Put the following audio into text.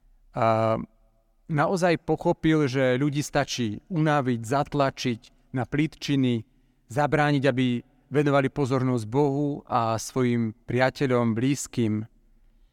a naozaj pochopil, že ľudí stačí unaviť, zatlačiť na plítčiny, Zabrániť, aby venovali pozornosť Bohu a svojim priateľom, blízkym.